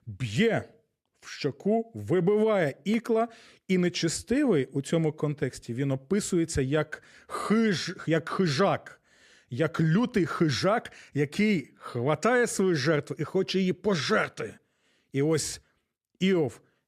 б'є в щоку, вибиває ікла. І нечистивий у цьому контексті він описується як, хиж, як хижак, як лютий хижак, який хватає свою жертву і хоче її пожерти. І ось Іов,